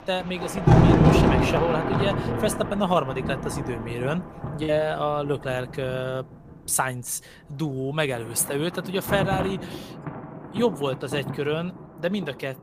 még az időmérőn sem meg sehol, hát ugye Fesztepen a harmadik lett az időmérőn, ugye a Leclerc Science duó megelőzte őt, tehát ugye a Ferrari Jobb volt az egy körön, de mind a